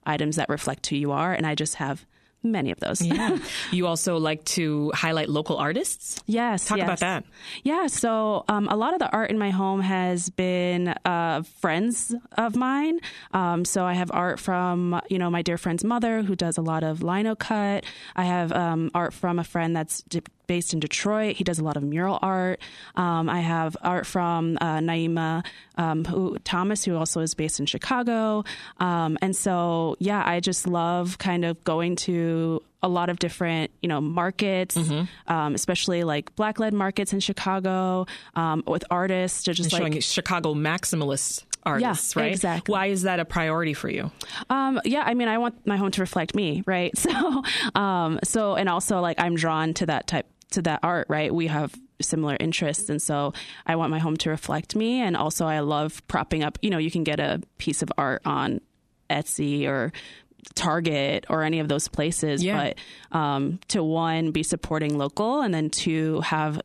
items that reflect who you are. And I just have. Many of those. yeah. You also like to highlight local artists. Yes. Talk yes. about that. Yeah. So um, a lot of the art in my home has been uh, friends of mine. Um, so I have art from, you know, my dear friend's mother who does a lot of lino cut. I have um, art from a friend that's d- based in Detroit. He does a lot of mural art. Um, I have art from uh, Naima. Um, who thomas who also is based in chicago um, and so yeah i just love kind of going to a lot of different you know markets mm-hmm. um, especially like black led markets in chicago um, with artists to just and like showing chicago maximalist artists yeah, right Exactly. why is that a priority for you um yeah i mean i want my home to reflect me right so um so and also like i'm drawn to that type to that art right we have Similar interests, and so I want my home to reflect me. And also, I love propping up. You know, you can get a piece of art on Etsy or Target or any of those places. Yeah. But um, to one, be supporting local, and then to have